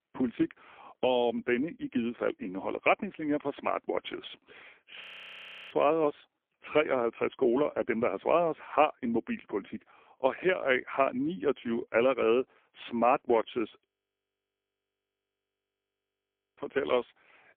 og om denne i givet fald indeholder retningslinjer for smartwatches. svaret os, 53 skoler af dem, der har svaret os, har en mobilpolitik, og heraf har 29 allerede smartwatches skoler fortæller os,